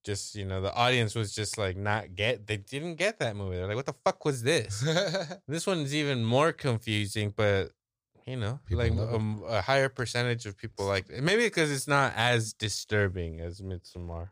just you know the audience was just like not get they didn't get that movie they're like what the fuck was this this one's even more confusing but you know people like a, a higher percentage of people like maybe because it's not as disturbing as Midsommar